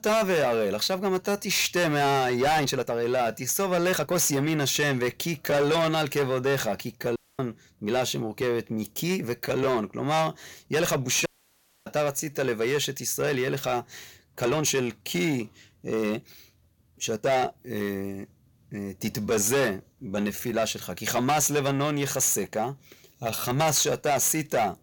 והראל, עכשיו גם אתה תשתה מהיין של התרעלה, תסוב עליך כוס ימין השם וכי קלון על כבודיך, כי קלון, מילה שמורכבת מכי וקלון, כלומר, יהיה לך בושה אתה רצית לבייש את ישראל, יהיה לך קלון של כי, שאתה תתבזה בנפילה שלך, כי חמאס לבנון יחסקה, החמאס שאתה עשית